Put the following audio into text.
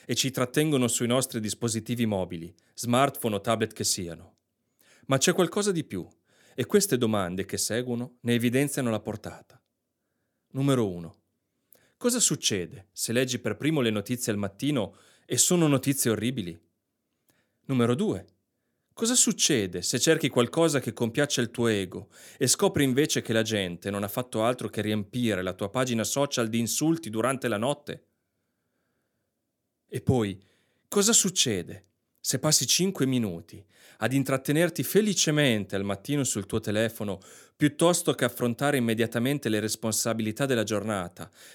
e ci trattengono sui nostri dispositivi mobili, smartphone o tablet che siano. Ma c'è qualcosa di più e queste domande che seguono ne evidenziano la portata. Numero 1. Cosa succede se leggi per primo le notizie al mattino e sono notizie orribili? Numero 2. Cosa succede se cerchi qualcosa che compiaccia il tuo ego e scopri invece che la gente non ha fatto altro che riempire la tua pagina social di insulti durante la notte? E poi, cosa succede se passi cinque minuti ad intrattenerti felicemente al mattino sul tuo telefono, piuttosto che affrontare immediatamente le responsabilità della giornata,